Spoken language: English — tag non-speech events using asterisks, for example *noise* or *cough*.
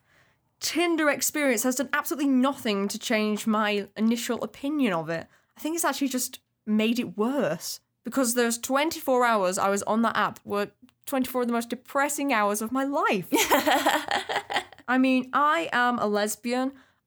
Tinder experience has done absolutely nothing to change my initial opinion of it. I think it's actually just made it worse. Because those 24 hours I was on that app were 24 of the most depressing hours of my life. *laughs* I mean, I am a lesbian,